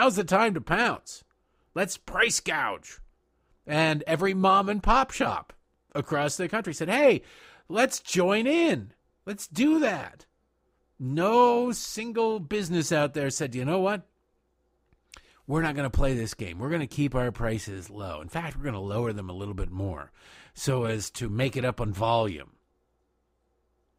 the time to pounce. Let's price gouge. And every mom and pop shop across the country said, hey, let's join in. Let's do that. No single business out there said, you know what? We're not going to play this game. We're going to keep our prices low. In fact, we're going to lower them a little bit more so as to make it up on volume.